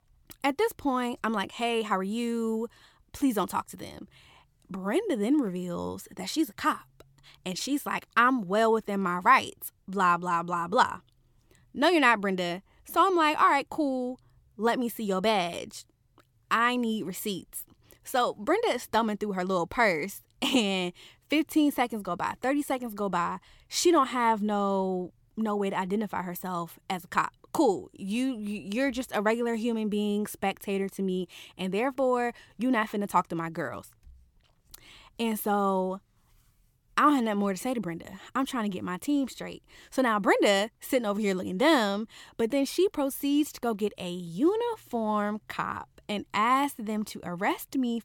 at this point, I'm like, hey, how are you? Please don't talk to them. Brenda then reveals that she's a cop and she's like, I'm well within my rights, blah, blah, blah, blah. No, you're not, Brenda. So I'm like, all right, cool. Let me see your badge i need receipts so brenda is thumbing through her little purse and 15 seconds go by 30 seconds go by she don't have no no way to identify herself as a cop cool you you're just a regular human being spectator to me and therefore you're not finna talk to my girls and so i don't have nothing more to say to brenda i'm trying to get my team straight so now brenda sitting over here looking dumb but then she proceeds to go get a uniform cop and asked them to arrest me